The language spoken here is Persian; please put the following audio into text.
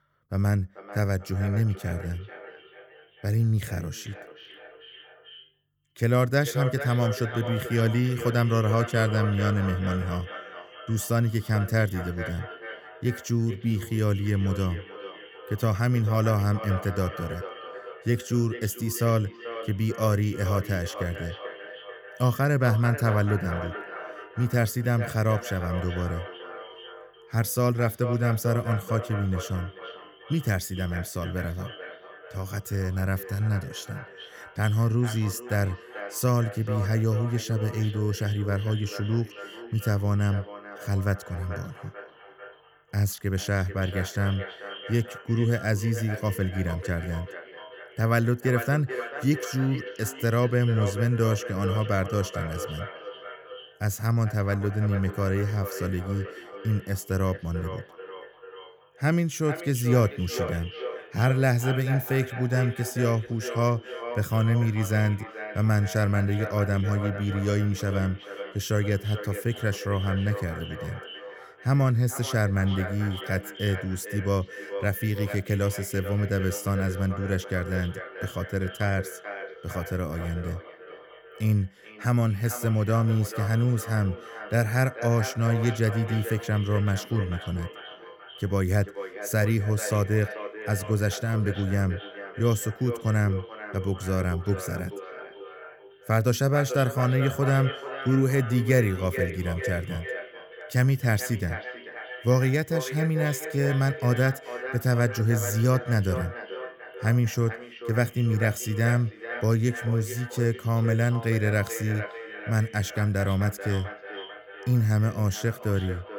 و من توجهی نمی کردم. ولی می خراشید. کلاردشت هم که تمام شد به بیخیالی خودم را رها کردم میان مهمانی ها. دوستانی که کمتر دیده بودم یک جور بی بیخیالی مدام که تا همین حالا هم امتداد دارد یک جور استیصال که بی آری احاته اش کرده آخر بهمن تولدم بود می ترسیدم خراب شوم دوباره هر سال رفته بودم سر آن خاک بی نشان. می ترسیدم امسال بروم طاقت نرفتن نداشتم تنها روزی است در سال که بی هیاهوی شب عید و شهریورهای شلوغ می توانم خلوت کنم با آنها. از که به شهر برگشتم یک گروه عزیزی قافل گیرم کردند. تولد گرفتن یک جور استراب مزمن داشت که آنها برداشتند از من. از همان تولد نیمه کاره هفت سالگی این استراب مانده بود. همین شد که زیاد نوشیدم، هر لحظه به این فکر بودم که سیاه پوش ها به خانه می ریزند و من شرمندگی آدم‌های بیریایی می‌شوم که شاید حتی فکرش را هم نکرده بودند همان حس شرمندگی قطع دوستی با رفیقی که کلاس سوم دبستان از من دورش کردند به خاطر ترس به خاطر آینده این همان حس مدامی است که هنوز هم در هر آشنایی جدیدی فکرم را مشغول می کند که باید سریح و صادق از گذشتم بگویم یا سکوت کنم و بگذارم بگذرد. فردا شبش در خانه خودم گروه دیگری غافل گیرم کردند. کمی ترسیدم. واقعیتش همین است که من عادت به توجه زیاد ندارم. همین شد که وقتی میرقصیدم با یک موزیک کاملا غیر رقصی من اشکم درآمد که این همه عاشق داری